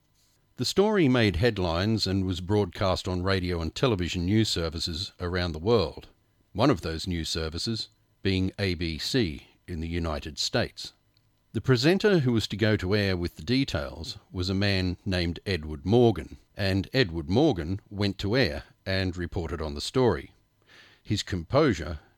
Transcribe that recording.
The story made headlines and was broadcast on radio and television news services around the world, one of those news services being ABC in the United States. The presenter who was to go to air with the details was a man named Edward Morgan, and Edward Morgan went to air and reported on the story, his composure